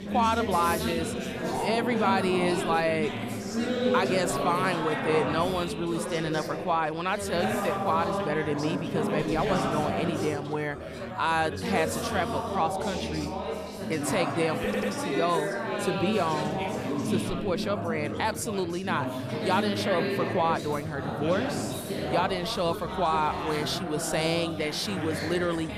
Quad obliges. Everybody is like, I guess fine with it. No one's really standing up for Quad. When I tell you that Quad is better than me, because baby, I wasn't going any damn where I had to travel across country and take damn PTO to be on to support your brand. Absolutely not. Y'all didn't show up for quad during her divorce. Y'all didn't show up for quad when she was saying that she was literally